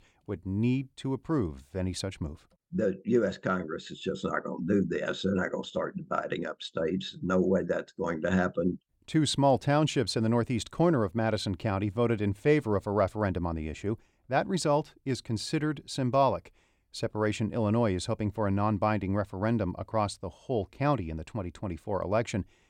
would need to approve any such move. The U.S. Congress is just not going to do this. They're not going to start dividing up states. No way that's going to happen. Two small townships in the northeast corner of Madison County voted in favor of a referendum on the issue. That result is considered symbolic. Separation Illinois is hoping for a non binding referendum across the whole county in the 2024 election.